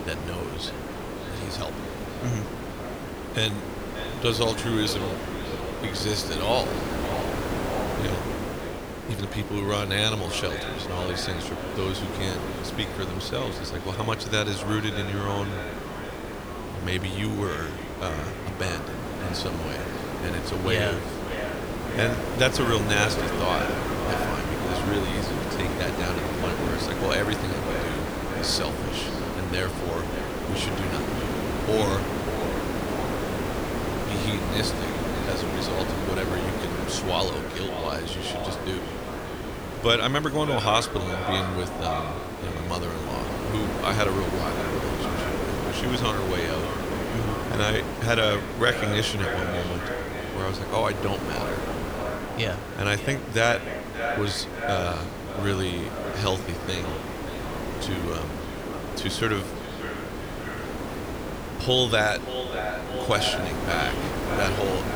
that knows that he's helping. Mm-hmm. And does altruism exist at all? You know, even the people who run animal shelters and all these things for those who can't speak for themselves, it's like, well, how much of that is rooted in your own, and maybe you were. Uh, abandoned in some way, and it's a way yeah. of, and that's a real nasty thought I find because it's really easy to take that down to the point where it's like, well, everything that we do is selfish, and therefore we should do nothing or mm. be hedonistic as a result of whatever you can swallow guilt-wise. You should just do. But I remember going to a hospital and being with, um, you know, my mother-in-law who I had a real rocky relationship with, but she was on her way out. Mm-hmm. And I had a recognition at one moment where I was like, "Oh, I don't matter." Yeah. And I think that was a really healthy thing to um, to sort of pull that questioning back. That whole